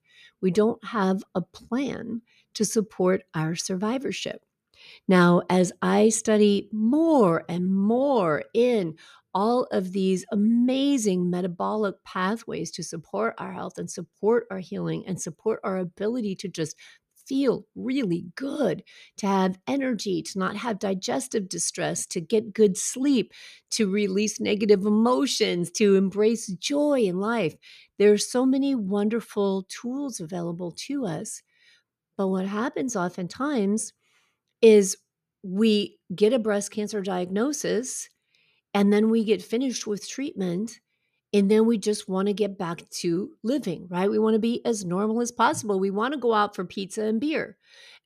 We don't have a plan to support our survivorship. Now, as I study more and more in all of these amazing metabolic pathways to support our health and support our healing and support our ability to just feel really good, to have energy, to not have digestive distress, to get good sleep, to release negative emotions, to embrace joy in life, there are so many wonderful tools available to us. But what happens oftentimes, is we get a breast cancer diagnosis and then we get finished with treatment. And then we just want to get back to living, right? We want to be as normal as possible. We want to go out for pizza and beer.